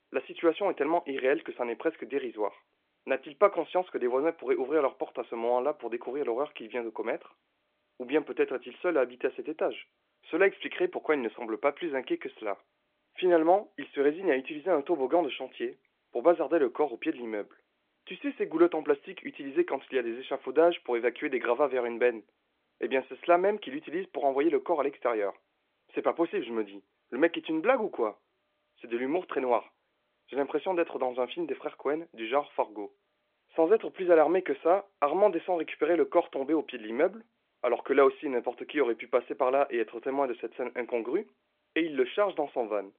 La situation est tellement irréelle que ça n'est presque dérisoire. N'a-t-il pas conscience que des voisins pourraient ouvrir leur porte à ce moment-là pour découvrir l'horreur qu'il vient de commettre Ou bien peut-être est-il seul à habiter à cet étage cela expliquerait pourquoi il ne semble pas plus inquiet que cela. Finalement, il se résigne à utiliser un toboggan de chantier pour bazarder le corps au pied de l'immeuble. Tu sais ces goulottes en plastique utilisées quand il y a des échafaudages pour évacuer des gravats vers une benne Eh bien, c'est cela même qu'il utilise pour envoyer le corps à l'extérieur. C'est pas possible, je me dis. Le mec est une blague ou quoi C'est de l'humour très noir. J'ai l'impression d'être dans un film des frères Cohen, du genre Fargo. Sans être plus alarmé que ça, Armand descend récupérer le corps tombé au pied de l'immeuble alors que là aussi n'importe qui aurait pu passer par là et être témoin de cette scène incongrue, et il le charge dans son van.